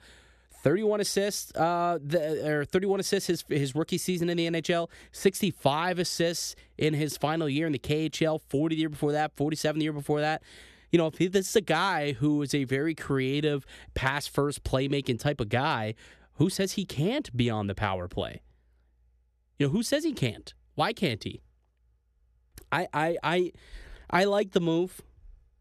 31 assists, uh, the, or 31 assists his his rookie season in the NHL. 65 assists in his final year in the KHL. 40 the year before that, 47 the year before that. You know, if this is a guy who is a very creative, pass first, playmaking type of guy. Who says he can't be on the power play? You know, who says he can't? Why can't he? I I I I like the move.